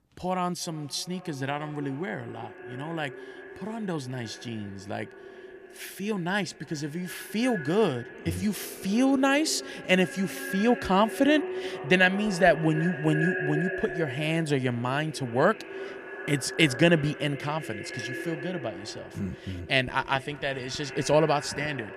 Put on some sneakers that I don't really wear a lot. You know, like put on those nice jeans. Like, feel nice because if you feel good, mm-hmm. if you feel nice, and if you feel confident, then that means that when you when you when you put your hands or your mind to work, it's it's gonna be in confidence because you feel good about yourself. Mm-hmm. And I, I think that it's just it's all about standard.